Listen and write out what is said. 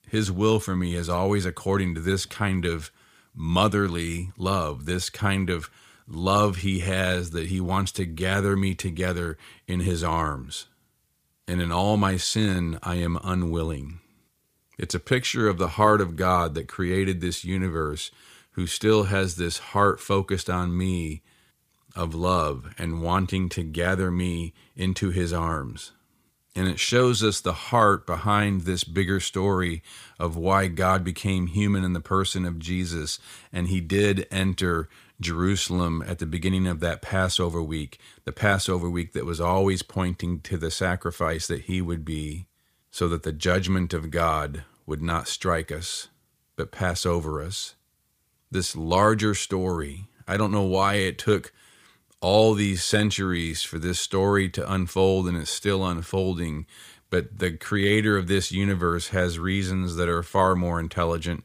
His will for me is always according to this kind of motherly love, this kind of love He has that He wants to gather me together in His arms and in all my sin i am unwilling it's a picture of the heart of god that created this universe who still has this heart focused on me of love and wanting to gather me into his arms and it shows us the heart behind this bigger story of why god became human in the person of jesus and he did enter Jerusalem at the beginning of that Passover week, the Passover week that was always pointing to the sacrifice that he would be, so that the judgment of God would not strike us but pass over us. This larger story, I don't know why it took all these centuries for this story to unfold and it's still unfolding, but the creator of this universe has reasons that are far more intelligent.